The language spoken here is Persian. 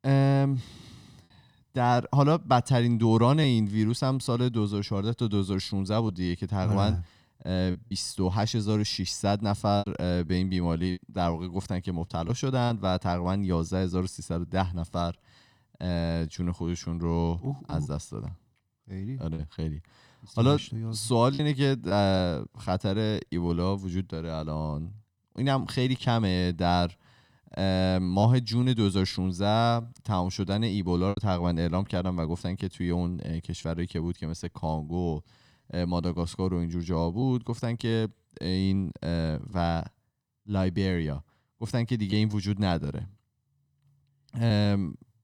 در حالا بدترین دوران این ویروس هم سال 2014 تا 2016 بود دیگه که تقریبا آره. 28600 نفر به این بیماری در واقع گفتن که مبتلا شدند و تقریبا 11310 نفر جون خودشون رو اوه اوه. از دست دادن خیلی آره خیلی حالا سوال اینه که خطر ایبولا وجود داره الان اینم خیلی کمه در ماه جون 2016 تمام شدن ایبولا رو تقریبا اعلام کردن و گفتن که توی اون کشورهایی که بود که مثل کانگو ماداگاسکار و اینجور جا بود گفتن که این و لایبریا گفتن که دیگه این وجود نداره